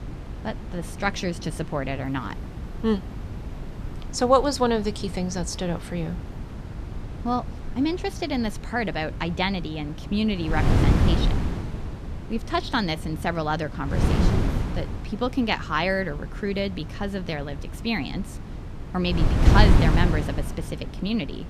but the structures to support it are not. Hmm. So, what was one of the key things that stood out for you? Well, I'm interested in this part about identity and community representation. We've touched on this in several other conversations that people can get hired or recruited because of their lived experience, or maybe because they're members of a specific community.